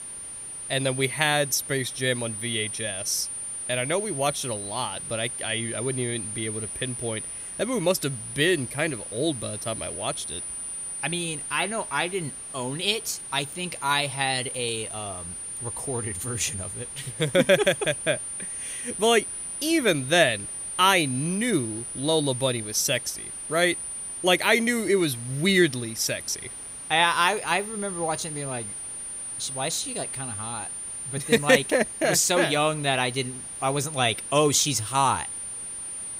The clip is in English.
And then we had Space Jam on VHS, and I know we watched it a lot, but I, I I wouldn't even be able to pinpoint that movie must have been kind of old by the time I watched it. I mean, I know I didn't own it. I think I had a um, recorded version of it. but like, even then, I knew Lola Bunny was sexy, right? Like I knew it was weirdly sexy. I I, I remember watching it, and being like. She, why she like kind of hot, but then like it was so young that I didn't, I wasn't like, oh, she's hot.